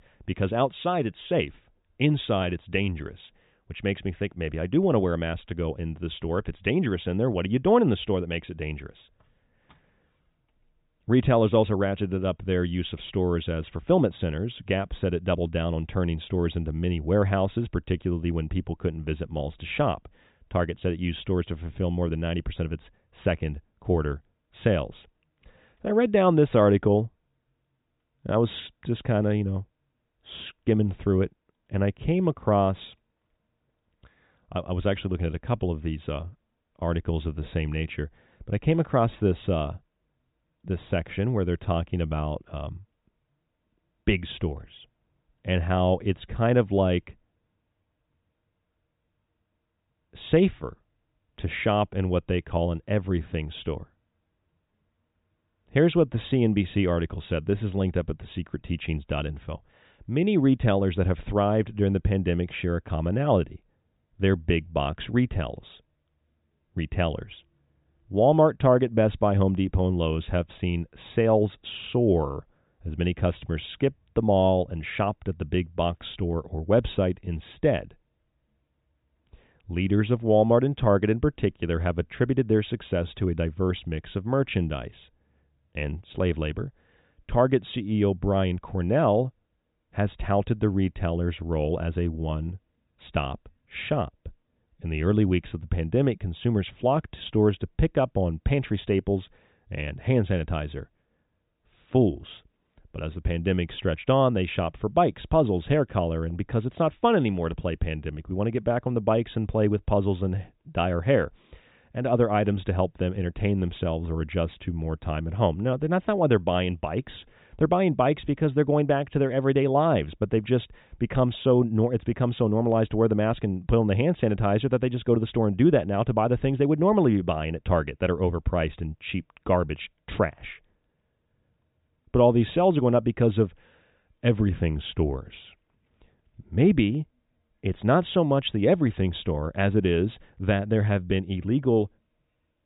because outside it's safe, inside it's dangerous, which makes me think maybe I do want to wear a mask to go into the store. If it's dangerous in there, what are you doing in the store that makes it dangerous? Retailers also ratcheted up their use of stores as fulfillment centers. Gap said it doubled down on turning stores into mini warehouses, particularly when people couldn't visit malls to shop. Target said it used stores to fulfill more than 90% of its second quarter sales. And I read down this article. And I was just kind of, you know, skimming through it, and I came across. I was actually looking at a couple of these uh, articles of the same nature, but I came across this uh, this section where they're talking about um, big stores, and how it's kind of like safer to shop in what they call an everything store. Here's what the CNBC article said. This is linked up at Secretteachings.info. Many retailers that have thrived during the pandemic share a commonality. They're big box retails. Retailers. Walmart, Target, Best Buy, Home Depot, and Lowe's have seen sales soar as many customers skipped the mall and shopped at the big box store or website instead. Leaders of Walmart and Target in particular have attributed their success to a diverse mix of merchandise and slave labor. Target CEO Brian Cornell has touted the retailer's role as a one stop shop. In the early weeks of the pandemic, consumers flocked to stores to pick up on pantry staples and hand sanitizer. Fools! but as the pandemic stretched on they shopped for bikes puzzles hair color and because it's not fun anymore to play pandemic we want to get back on the bikes and play with puzzles and dye our hair and other items to help them entertain themselves or adjust to more time at home No, that's not why they're buying bikes they're buying bikes because they're going back to their everyday lives but they've just become so it's become so normalized to wear the mask and put on the hand sanitizer that they just go to the store and do that now to buy the things they would normally be buying at target that are overpriced and cheap garbage trash but all these sales are going up because of everything stores. Maybe it's not so much the everything store as it is that there have been illegal